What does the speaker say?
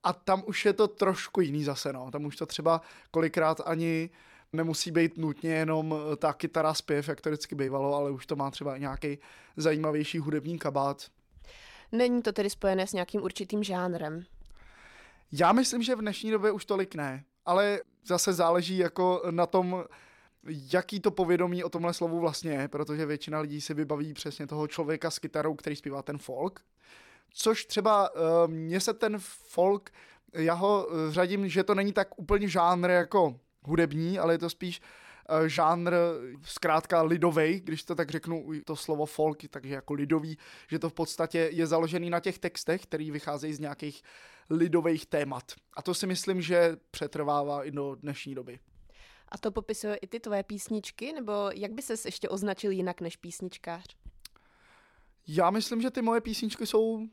A tam už je to trošku jiný zase. No. Tam už to třeba kolikrát ani nemusí být nutně jenom ta kytara zpěv, jak to vždycky bývalo, ale už to má třeba nějaký zajímavější hudební kabát. Není to tedy spojené s nějakým určitým žánrem? Já myslím, že v dnešní době už tolik ne, ale zase záleží jako na tom, jaký to povědomí o tomhle slovu vlastně je, protože většina lidí si vybaví přesně toho člověka s kytarou, který zpívá ten folk. Což třeba mně se ten folk, já ho řadím, že to není tak úplně žánr jako Hudební, ale je to spíš žánr zkrátka lidový, když to tak řeknu to slovo folk, takže jako lidový, že to v podstatě je založený na těch textech, který vycházejí z nějakých lidových témat. A to si myslím, že přetrvává i do dnešní doby. A to popisuje i ty tvoje písničky, nebo jak by ses ještě označil jinak než písničkář? Já myslím, že ty moje písničky jsou